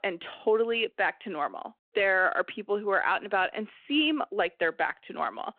and totally back to normal. There are people who are out and about and seem like they're back to normal.